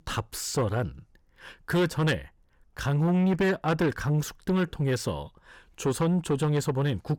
답서란 그 전에 강홍립의 아들 강숙 등을 통해서 조선 조정에서 보낸